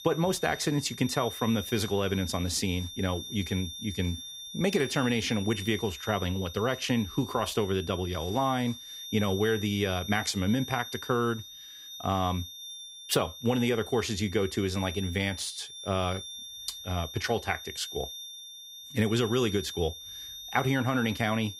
but most accidents, you can tell from the physical evidence on the scene. You know, you can you can make a determination of which vehicles is traveling in what direction, who crossed over the double yellow line, you know, where the uh, maximum impact occurred. Um, so one of the other courses you go to is in like advanced uh, uh, patrol tactics school, and it was a really good school out here in Huntington County.